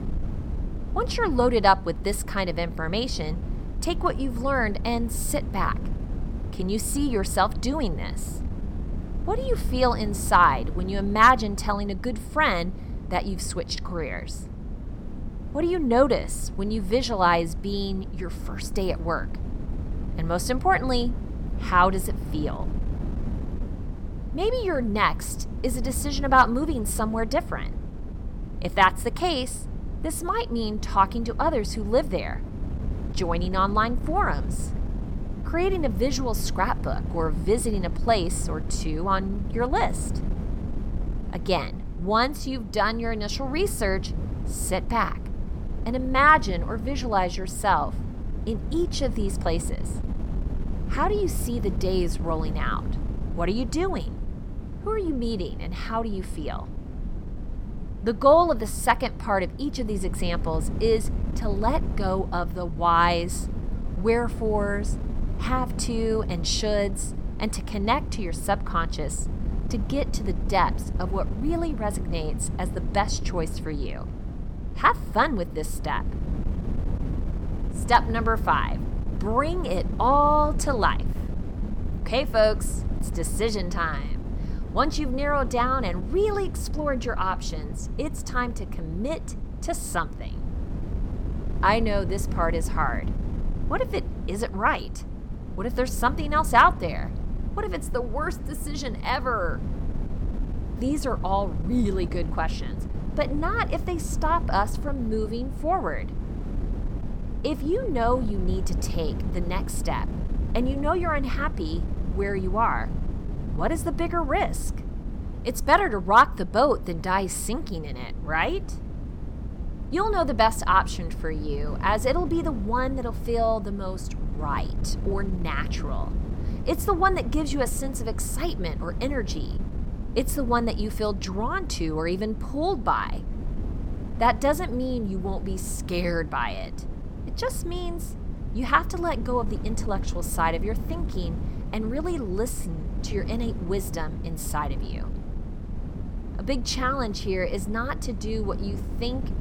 Once you're loaded up with this kind of information, take what you've learned and sit back. Can you see yourself doing this? What do you feel inside when you imagine telling a good friend that you've switched careers? What do you notice when you visualize being your first day at work? And most importantly, how does it feel? Maybe your next is a decision about moving somewhere different. If that's the case, this might mean talking to others who live there, joining online forums, creating a visual scrapbook, or visiting a place or two on your list. Again, once you've done your initial research, sit back. And imagine or visualize yourself in each of these places. How do you see the days rolling out? What are you doing? Who are you meeting? And how do you feel? The goal of the second part of each of these examples is to let go of the whys, wherefores, have to, and shoulds, and to connect to your subconscious to get to the depths of what really resonates as the best choice for you. Have fun with this step. Step number five, bring it all to life. Okay, folks, it's decision time. Once you've narrowed down and really explored your options, it's time to commit to something. I know this part is hard. What if it isn't right? What if there's something else out there? What if it's the worst decision ever? These are all really good questions. But not if they stop us from moving forward. If you know you need to take the next step and you know you're unhappy where you are, what is the bigger risk? It's better to rock the boat than die sinking in it, right? You'll know the best option for you as it'll be the one that'll feel the most right or natural. It's the one that gives you a sense of excitement or energy. It's the one that you feel drawn to or even pulled by. That doesn't mean you won't be scared by it. It just means you have to let go of the intellectual side of your thinking and really listen to your innate wisdom inside of you. A big challenge here is not to do what you think